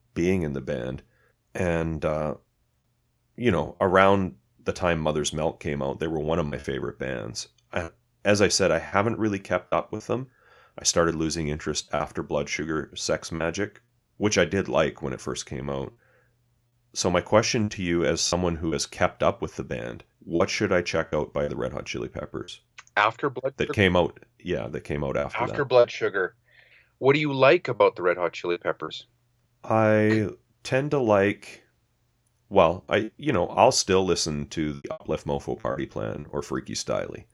being in the band. And, uh, you know, around the time Mother's Milk came out, they were one of my favorite bands. And as I said, I haven't really kept up with them. I started losing interest after Blood Sugar Sex Magic, which I did like when it first came out. So my question to you as someone who has kept up with the band, what should I check out by the Red Hot Chili Peppers? After Blood Sugar? that came out. Yeah, that came out after After that. Blood Sugar. What do you like about the Red Hot Chili Peppers? I tend to like well, I you know, I'll still listen to the Uplift Mofo Party Plan or Freaky Styly.